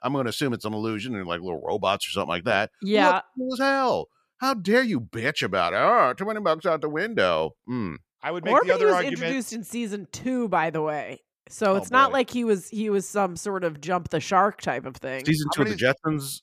I'm going to assume it's an illusion and like little robots or something like that. Yeah. Cool hell? How dare you bitch about it? Oh, 20 bucks out the window. Hmm. I would make or the if other he was arguments- introduced in season 2 by the way. So oh, it's not boy. like he was he was some sort of Jump the Shark type of thing. Season 2 of The Jetsons,